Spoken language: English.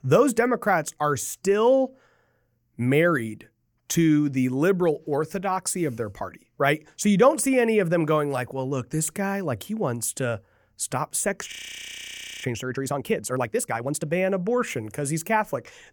those democrats are still married to the liberal orthodoxy of their party, right? So you don't see any of them going like, well, look, this guy, like, he wants to stop sex change surgeries on kids, or like, this guy wants to ban abortion because he's Catholic.